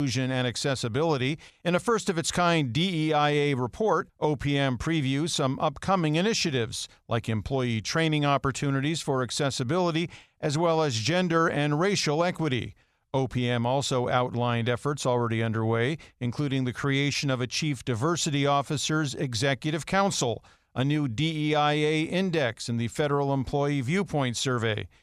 and accessibility. In a first of its kind DEIA report, OPM previews some upcoming initiatives, like employee training opportunities for accessibility, as well as gender and racial equity. OPM also outlined efforts already underway, including the creation of a Chief Diversity Officer's Executive Council. A new DEIA index in the Federal Employee Viewpoint Survey,